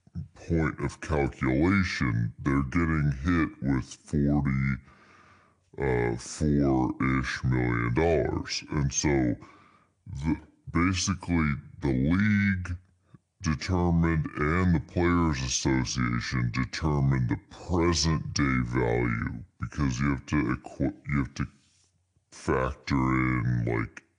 Point of calculation, they're getting hit with forty uh, four ish million dollars, and so the, basically, the league determined and the players' association determined the present day value because you have to equ- you have to factor in like